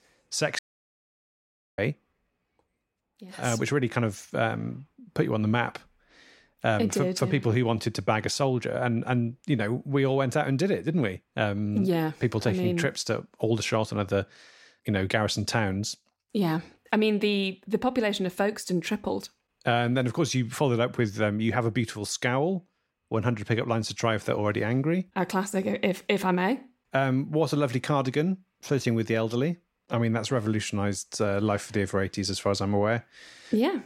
Sex Way, yes. uh, which really kind of um, put you on the map um, for did, for yeah. people who wanted to bag a soldier. And and you know we all went out and did it, didn't we? Um, yeah, people taking I mean, trips to Aldershot and other you know garrison towns. Yeah, I mean the the population of Folkestone tripled. Uh, and then of course you followed up with um, you have a beautiful scowl. 100 pickup lines to try if they're already angry. A classic. If if I may. Um, what a lovely cardigan, flirting with the elderly. I mean, that's revolutionised uh, life for the over 80s, as far as I'm aware. Yeah.